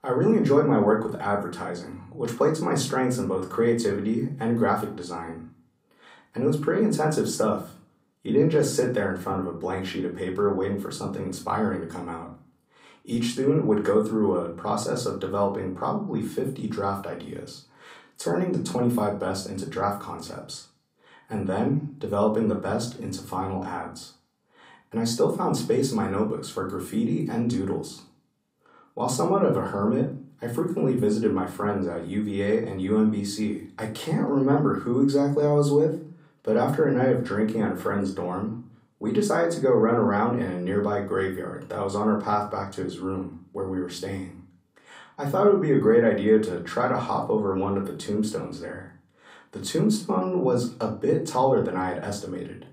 I really enjoyed my work with advertising, which played to my strengths in both creativity and graphic design. And it was pretty intensive stuff. You didn't just sit there in front of a blank sheet of paper waiting for something inspiring to come out. Each student would go through a process of developing probably 50 draft ideas, turning the 25 best into draft concepts, and then developing the best into final ads. And I still found space in my notebooks for graffiti and doodles. While somewhat of a hermit, I frequently visited my friends at UVA and UMBC. I can't remember who exactly I was with, but after a night of drinking at a friend's dorm, we decided to go run around in a nearby graveyard that was on our path back to his room where we were staying. I thought it would be a great idea to try to hop over one of the tombstones there. The tombstone was a bit taller than I had estimated,